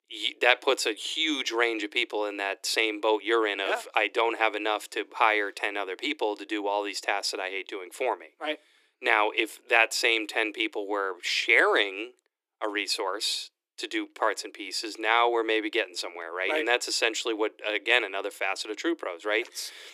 he, that puts a huge range of people in that same boat you're in of, yeah. I don't have enough to hire 10 other people to do all these tasks that I hate doing for me. Right. Now if that same 10 people were sharing a resource to do parts and pieces now we're maybe getting somewhere right, right. and that's essentially what again another facet of true pros right that's,